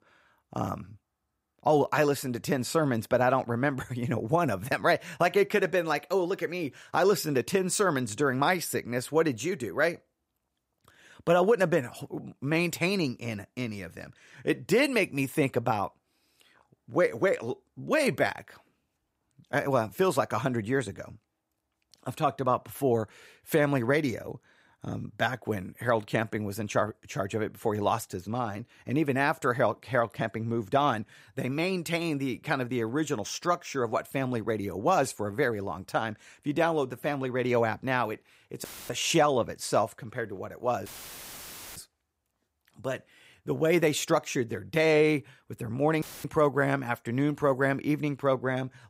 oh, I listened to ten sermons, but I don't remember, you know, one of them, right? Like it could have been like, oh, look at me, I listened to ten sermons during my sickness. What did you do, right? But I wouldn't have been maintaining in any of them. It did make me think about way, way, way back. Well, it feels like a hundred years ago. I've talked about before. Family Radio, um, back when Harold Camping was in char- charge of it before he lost his mind, and even after Harold, Harold Camping moved on, they maintained the kind of the original structure of what Family Radio was for a very long time. If you download the Family Radio app now, it it's a shell of itself compared to what it was, but. The way they structured their day with their morning program, afternoon program, evening program,